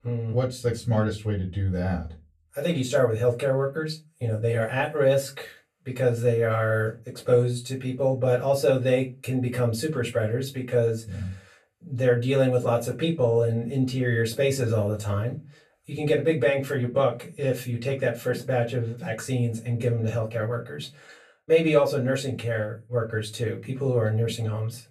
mm. what's the smartest way to do that i think you start with healthcare workers you know they are at risk because they are exposed to people but also they can become super spreaders because yeah. They're dealing with lots of people in interior spaces all the time. You can get a big bang for your buck if you take that first batch of vaccines and give them to healthcare workers, maybe also nursing care workers, too, people who are in nursing homes.